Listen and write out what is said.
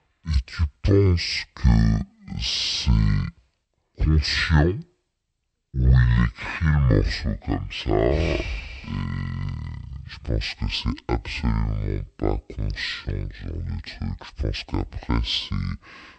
Et tu penses que c'est conscient où il écrit le morceau comme ça, et je pense que c'est absolument pas conscient ce genre de truc. Je pense qu'après c'est